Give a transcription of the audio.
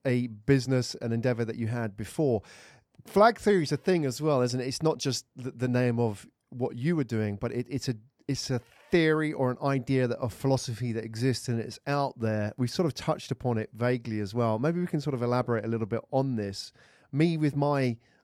a business and endeavor that you had before. Flag theory is a thing as well, isn't it? It's not just the, the name of what you were doing, but it, it's a it's a theory or an idea that a philosophy that exists and it's out there. We sort of touched upon it vaguely as well. Maybe we can sort of elaborate a little bit on this. Me with my